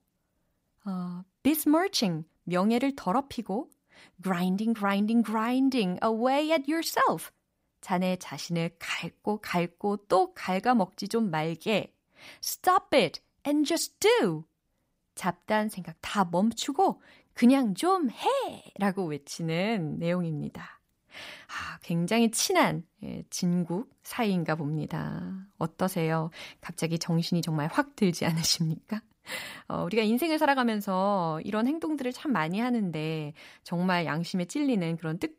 uh, besmirching, 명예를 더럽히고, Grinding, grinding, grinding away at yourself. 자네 자신을 갈고 갈고 또 갈가먹지 좀 말게. Stop it and just do. 잡다한 생각 다 멈추고 그냥 좀 해라고 외치는 내용입니다. 굉장히 친한 진국 사이인가 봅니다. 어떠세요? 갑자기 정신이 정말 확 들지 않으십니까? 어, 우리가 인생을 살아가면서 이런 행동들을 참 많이 하는데 정말 양심에 찔리는 그런